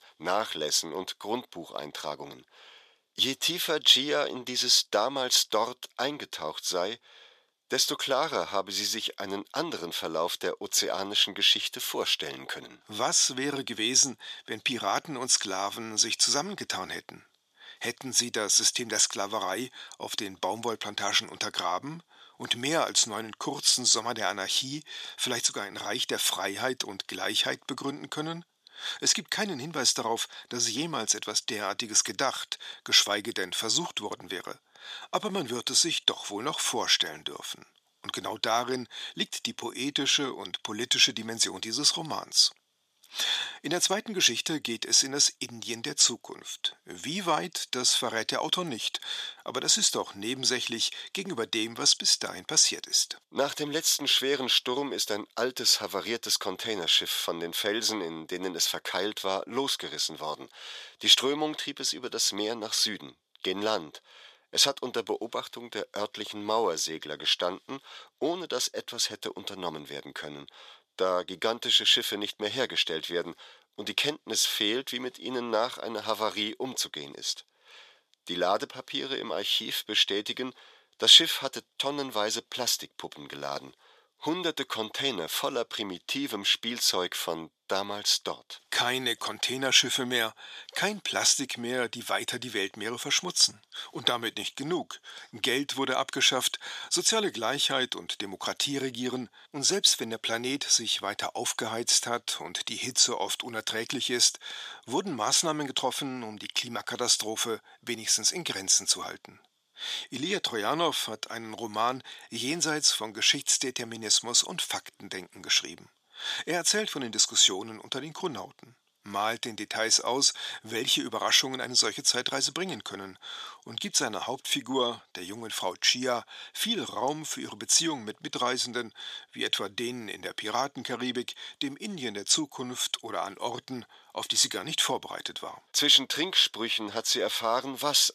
Nachlässen und Grundbucheintragungen. Je tiefer Gia in dieses damals dort eingetaucht sei, desto klarer habe sie sich einen anderen Verlauf der ozeanischen Geschichte vorstellen können. Was wäre gewesen, wenn Piraten und Sklaven sich zusammengetan hätten? Hätten sie das System der Sklaverei auf den Baumwollplantagen untergraben? Und mehr als nur einen kurzen Sommer der Anarchie, vielleicht sogar ein Reich der Freiheit und Gleichheit begründen können? Es gibt keinen Hinweis darauf, dass jemals etwas derartiges gedacht, geschweige denn versucht worden wäre. Aber man wird es sich doch wohl noch vorstellen dürfen. Und genau darin liegt die poetische und politische Dimension dieses Romans. In der zweiten Geschichte geht es in das Indien der Zukunft. Wie weit das verrät der Autor nicht, aber das ist doch nebensächlich gegenüber dem, was bis dahin passiert ist. Nach dem letzten schweren Sturm ist ein altes havariertes Containerschiff von den Felsen, in denen es verkeilt war, losgerissen worden. Die Strömung trieb es über das Meer nach Süden, gen Land. Es hat unter Beobachtung der örtlichen Mauersegler gestanden, ohne dass etwas hätte unternommen werden können da gigantische Schiffe nicht mehr hergestellt werden und die Kenntnis fehlt, wie mit ihnen nach einer Havarie umzugehen ist. Die Ladepapiere im Archiv bestätigen, das Schiff hatte tonnenweise Plastikpuppen geladen, hunderte Container voller primitivem Spielzeug von damals dort. Keine Containerschiffe mehr, kein Plastik mehr, die weiter die Weltmeere verschmutzen. Und damit nicht genug. Geld wurde abgeschafft, soziale Gleichheit und Demokratie regieren, und selbst wenn der Planet sich weiter aufgeheizt hat und die Hitze oft unerträglich ist, wurden Maßnahmen getroffen, um die Klimakatastrophe wenigstens in Grenzen zu halten. Ilya Trojanov hat einen Roman Jenseits von Geschichtsdeterminismus und Faktendenken geschrieben. Er erzählt von den Diskussionen unter den Chronauten, malt den Details aus, welche Überraschungen eine solche Zeitreise bringen können, und gibt seiner Hauptfigur, der jungen Frau Chia, viel Raum für ihre Beziehung mit Mitreisenden wie etwa denen in der Piratenkaribik, dem Indien der Zukunft oder an Orten, auf die sie gar nicht vorbereitet war. Zwischen Trinksprüchen hat sie erfahren, was